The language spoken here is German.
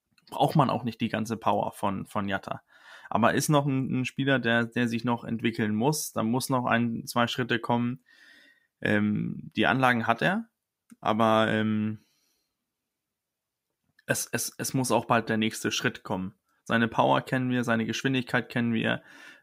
Braucht man auch nicht die ganze Power von, von Jatta. Aber ist noch ein, ein Spieler, der, der sich noch entwickeln muss, da muss noch ein, zwei Schritte kommen. Ähm, die Anlagen hat er, aber ähm, es, es, es muss auch bald der nächste Schritt kommen. Seine Power kennen wir, seine Geschwindigkeit kennen wir.